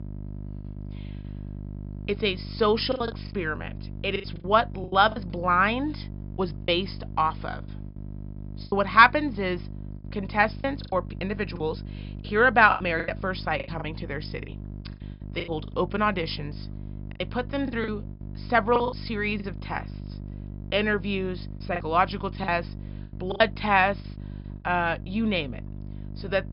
It's a social experiment. It is what Love Is Blind was based off of. So, what happens is. Contestants or individuals hear about married at first sight coming to their city. They hold open auditions and they put them through several series of tests interviews, psychological tests, blood tests uh, you name it so that